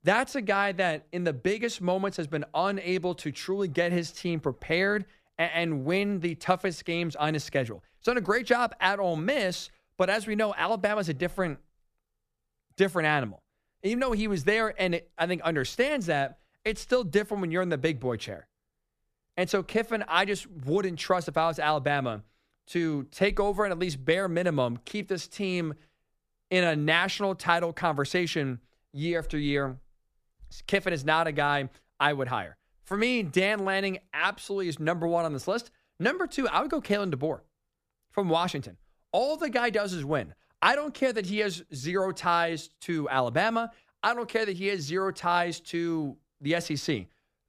That's a guy that in the biggest moments has been unable to truly get his team prepared and, and win the toughest games on his schedule. He's done a great job at Ole Miss, but as we know, Alabama is a different, different animal. And even though he was there and it, I think understands that, it's still different when you're in the big boy chair. And so Kiffin, I just wouldn't trust if I was Alabama to take over and at, at least bare minimum keep this team. In a national title conversation year after year, Kiffin is not a guy I would hire. For me, Dan Lanning absolutely is number one on this list. Number two, I would go Kalen DeBoer from Washington. All the guy does is win. I don't care that he has zero ties to Alabama, I don't care that he has zero ties to the SEC.